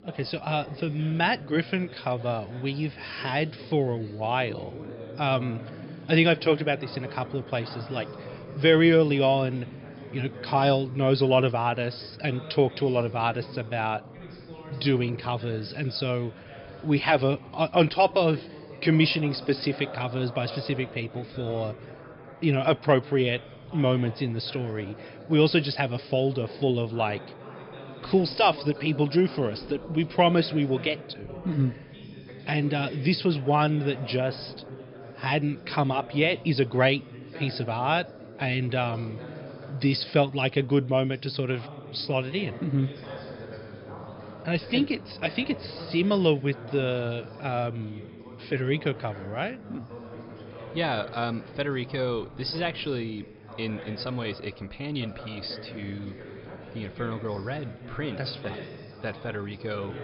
Okay, so uh, the Matt Griffin cover we've had for a while. Um, I think I've talked about this in a couple of places. Like very early on, you know, Kyle knows a lot of artists and talked to a lot of artists about doing covers, and so we have a on top of commissioning specific covers by specific people for you know appropriate moments in the story we also just have a folder full of like cool stuff that people drew for us that we promise we will get to mm-hmm. and uh, this was one that just hadn't come up yet is a great piece of art and um, this felt like a good moment to sort of slot it in mm-hmm. and i think so- it's i think it's similar with the um, federico cover right mm. Yeah, um, Federico, this is actually in in some ways a companion piece to the Inferno Girl Red print right. that, F- that Federico